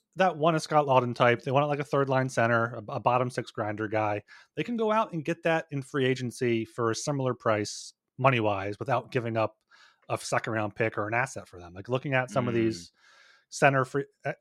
that want a scott lawton type they want it like a third line center a bottom six grinder guy they can go out and get that in free agency for a similar price money wise without giving up a second round pick or an asset for them like looking at some mm. of these center for